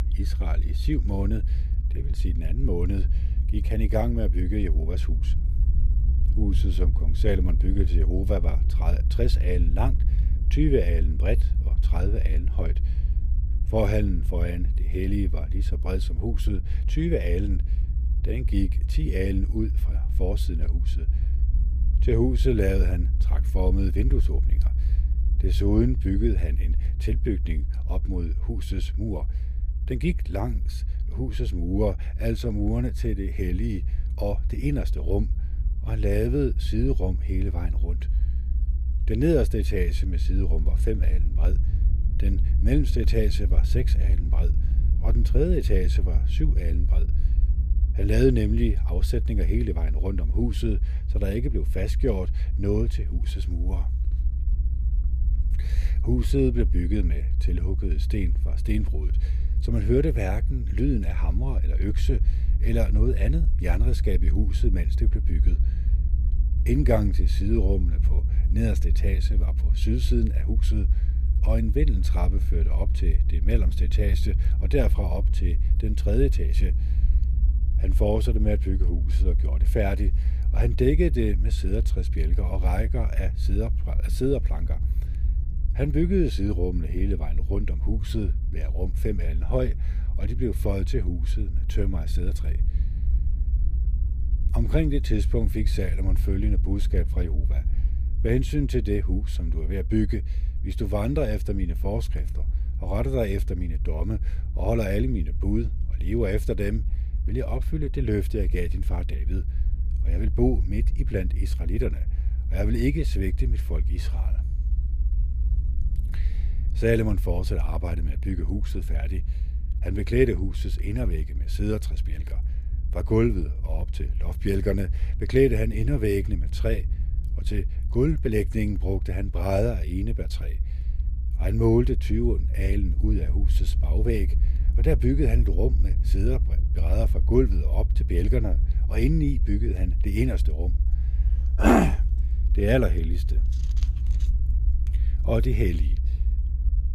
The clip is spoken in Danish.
Israel i syv måned, det vil sige den anden måned, gik han i gang med at bygge Jehovas hus. Huset, som kong Salomon byggede til Jehova, var 60 alen langt, 20 alen bredt og 30 alen højt. Forhallen foran det hellige var lige så bred som huset, 20 alen. Den gik 10 alen ud fra forsiden af huset. Til huset lavede han trækformede vinduesåbninger. Desuden byggede han en tilbygning op mod husets mur. Den gik langs husets mure, altså murene til det hellige og det inderste rum, og lavede siderum hele vejen rundt. Den nederste etage med siderum var fem alen bred, den mellemste etage var seks alen bred, og den tredje etage var syv alen bred. Han lavede nemlig afsætninger hele vejen rundt om huset, så der ikke blev fastgjort noget til husets murer. Huset blev bygget med tilhugget sten fra stenbruddet, så man hørte hverken lyden af hamre eller økse eller noget andet jernredskab i huset, mens det blev bygget. Indgangen til siderummene på nederste etage var på sydsiden af huset, og en trappe førte op til det mellemste etage og derfra op til den tredje etage, han fortsatte med at bygge huset og gjorde det færdigt, og han dækkede det med sædertræsbjælker og rækker af, sæder, Han byggede siderummene hele vejen rundt om huset, hver rum fem alen høj, og de blev født til huset med tømmer af sædertræ. Omkring det tidspunkt fik Salomon følgende budskab fra Jehova. Hvad hensyn til det hus, som du er ved at bygge, hvis du vandrer efter mine forskrifter og retter dig efter mine domme og holder alle mine bud og lever efter dem, vil jeg opfylde det løfte, jeg gav din far David, og jeg vil bo midt i blandt israelitterne, og jeg vil ikke svægte mit folk Israel. Salomon fortsatte arbejdet med at bygge huset færdigt. Han beklædte husets indervægge med sædertræsbjælker. Fra gulvet og op til loftbjælkerne beklædte han indervæggene med træ, og til guldbelægningen brugte han brædder af enebærtræ. Og han målte tyven alen ud af husets bagvæg, og der byggede han et rum med sæderbrædder fra gulvet op til bjælkerne, og indeni byggede han det inderste rum, det allerhelligste og det hellige.